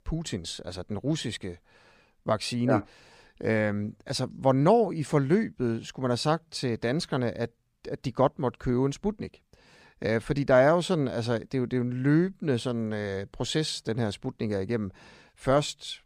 Putins, altså den russiske vaccine. Ja. Øhm, altså, hvornår i forløbet skulle man have sagt til danskerne, at, at de godt måtte købe en Sputnik? Øh, fordi der er jo sådan, altså det er jo det er en løbende sådan øh, proces, den her Sputnik er igennem. Først